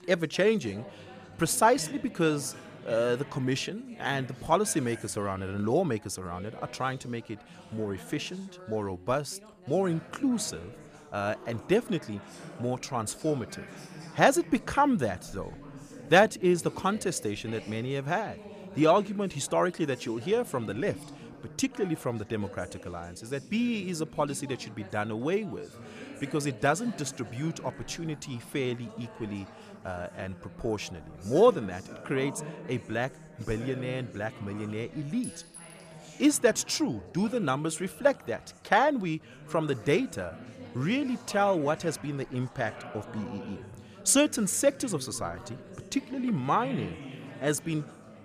ever changing precisely because uh, the Commission and the policymakers around it and lawmakers around it are trying to make it more efficient, more robust, more inclusive. Uh, and definitely more transformative. Has it become that, though? That is the contestation that many have had. The argument historically that you'll hear from the left, particularly from the Democratic Alliance, is that BE is a policy that should be done away with because it doesn't distribute opportunity fairly, equally, uh, and proportionally. More than that, it creates a black billionaire and black millionaire elite. Is that true? Do the numbers reflect that? Can we, from the data, really tell what has been the impact of bee certain sectors of society particularly mining has been